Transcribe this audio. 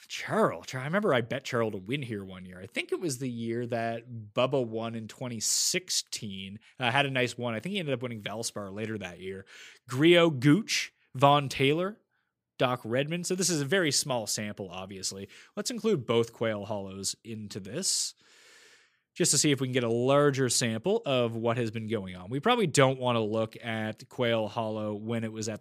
Charles. I remember I bet Charles to win here one year. I think it was the year that Bubba won in twenty sixteen. Uh, had a nice one. I think he ended up winning Valspar later that year. Grio Gooch, Von Taylor, Doc Redmond. So this is a very small sample, obviously. Let's include both quail hollows into this. Just to see if we can get a larger sample of what has been going on. We probably don't want to look at Quail Hollow when it was at